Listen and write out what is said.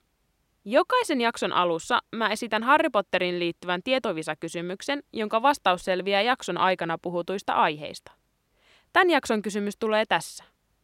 Jokaisen jakson alussa mä esitän Harry Potterin liittyvän tietovisakysymyksen, jonka vastaus selviää jakson aikana puhutuista aiheista. Tän jakson kysymys tulee tässä.